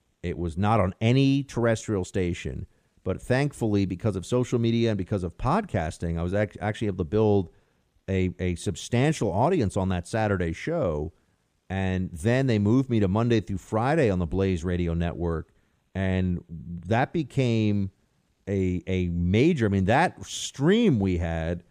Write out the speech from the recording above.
it was not on any terrestrial station but thankfully because of social media and because of podcasting i was actually able to build a a substantial audience on that saturday show and then they moved me to monday through friday on the blaze radio network and that became a a major i mean that stream we had